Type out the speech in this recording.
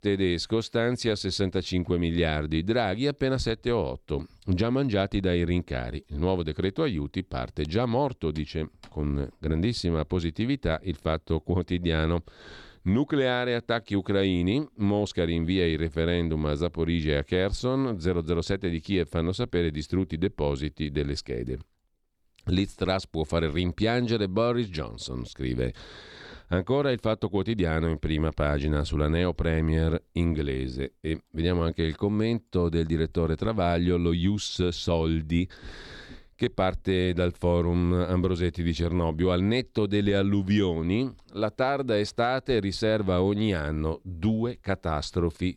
tedesco stanzia 65 miliardi, Draghi appena 7 o 8, già mangiati dai rincari. Il nuovo decreto aiuti parte già morto, dice con grandissima positività il fatto quotidiano. Nucleare attacchi ucraini, Mosca rinvia il referendum a Zaporizia e a Kherson, 007 di Kiev fanno sapere distrutti i depositi delle schede l'Iztras può fare rimpiangere Boris Johnson, scrive ancora il fatto quotidiano in prima pagina sulla neo premier inglese. E vediamo anche il commento del direttore Travaglio, lo Ius Soldi, che parte dal forum Ambrosetti di Cernobbio. Al netto delle alluvioni, la tarda estate riserva ogni anno due catastrofi